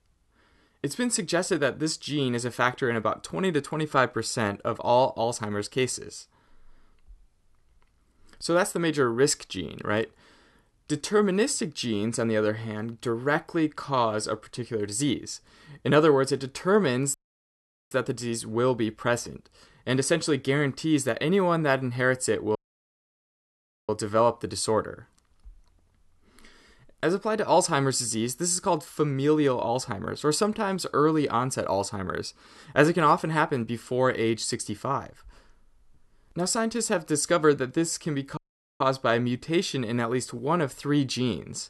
It's been suggested that this gene is a factor in about 20 to 25% of all Alzheimer's cases. So that's the major risk gene, right? Deterministic genes, on the other hand, directly cause a particular disease. In other words, it determines that the disease will be present and essentially guarantees that anyone that inherits it will develop the disorder. As applied to Alzheimer's disease, this is called familial Alzheimer's, or sometimes early onset Alzheimer's, as it can often happen before age 65. Now, scientists have discovered that this can be caused by a mutation in at least one of three genes.